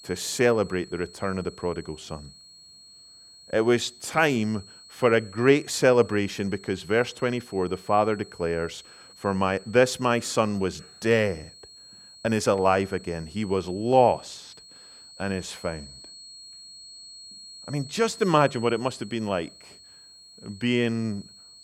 to celebrate the return of the prodigal son. It was time for a great celebration because, verse 24, the father declares, For my, this my son was dead and is alive again. He was lost and is found. I mean, just imagine what it must have been like being